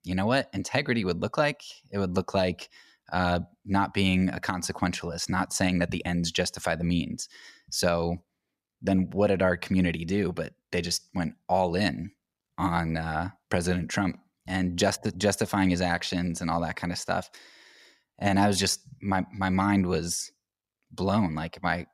you know what integrity would look like? It would look like uh not being a consequentialist, not saying that the ends justify the means, so then what did our community do? But they just went all in on uh, President Trump and just justifying his actions and all that kind of stuff, and I was just my my mind was blown like my